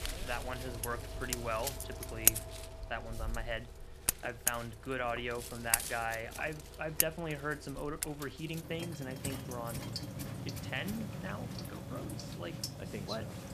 That one has worked pretty well. Typically, that one's on my head. I've found good audio from that guy. I've I've definitely heard some od- overheating things, and I think we're on ten now for GoPros. Like I think what? so.